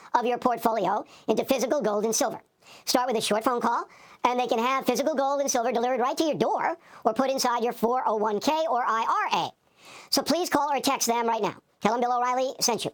of your portfolio into physical gold and silver. Start with a short phone call, and they can have physical gold and silver delivered right to your door or put inside your 401k or IRA. So please call or text them right now. Tell them Bill O'Reilly sent